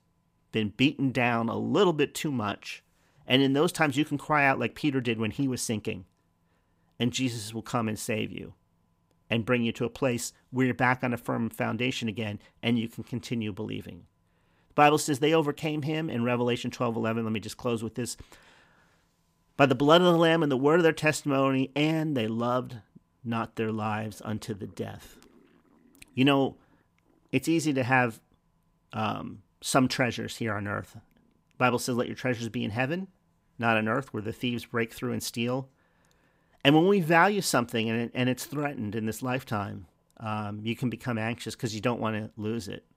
been beaten down a little bit too much and in those times you can cry out like peter did when he was sinking and Jesus will come and save you, and bring you to a place where you're back on a firm foundation again, and you can continue believing. The Bible says they overcame him in Revelation 12:11. Let me just close with this: by the blood of the Lamb and the word of their testimony, and they loved not their lives unto the death. You know, it's easy to have um, some treasures here on earth. The Bible says, let your treasures be in heaven, not on earth, where the thieves break through and steal. And when we value something and, it, and it's threatened in this lifetime, um, you can become anxious because you don't want to lose it.